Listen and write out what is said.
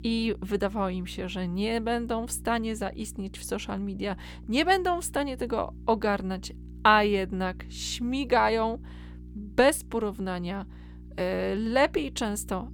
i wydawało im się, że nie będą w stanie zaistnieć w social media, nie będą w stanie tego ogarnąć, a jednak śmigają bez porównania lepiej często